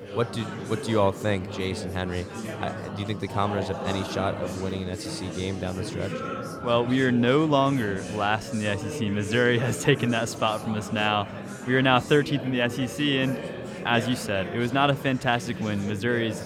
What do, what do you all think, Jason, Henry? Do you think the Commodores have any shot of winning an SEC game down the stretch? Well, we are no longer last in the SEC. Missouri has taken that spot from us now. We are now 13th in the SEC. And as you said, it was not a fantastic win. Missouri is